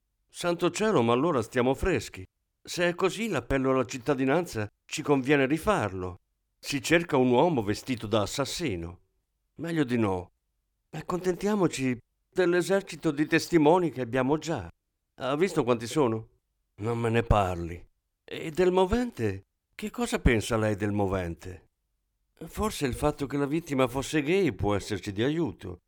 Santo cielo, ma allora stiamo freschi. Se è così l'appello alla cittadinanza, ci conviene rifarlo. Si cerca un uomo vestito da assassino. Meglio di no. Ma contentiamoci dell'esercito di testimoni che abbiamo già. Ha visto quanti sono? Non me ne parli. E del movente? Che cosa pensa lei del movente? Forse il fatto che la vittima fosse gay può esserci di aiuto,